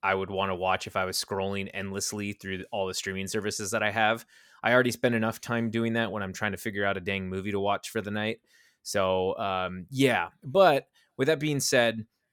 I would want to watch if I was scrolling endlessly through all the streaming services that I have. I already spend enough time doing that when I'm trying to figure out a dang movie to watch for the night. So um, yeah. But with that being said,